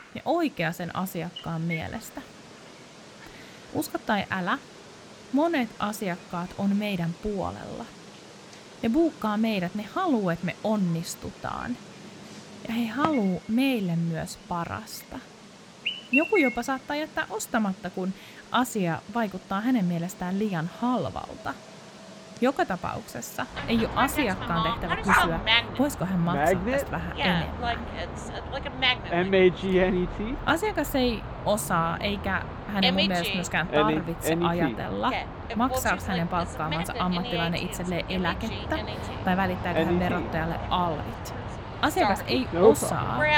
ja oikea sen asiakkaan mielestä. Usko tai älä, monet asiakkaat on meidän puolella. Ne buukkaa meidät, ne haluaa, että me onnistutaan. Ja he haluavat meille myös parasta. Joku jopa saattaa jättää ostamatta, kun asia vaikuttaa hänen mielestään liian halvalta. Joka tapauksessa ei ole asiakkaan tehtävä kysyä, voisiko hän maksaa tästä vähän enemmän. Asiakas ei osaa, eikä hänen mun mielestä myöskään tarvitse ajatella, maksaako hänen palkkaamansa ammattilainen itselleen eläkettä, tai välittääkö hän verottajalle alvit. Asiakas ei osaa